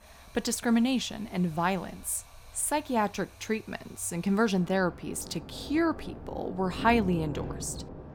but discrimination and violence. Psychiatric treatments and conversion therapies to cure people were highly endorsed,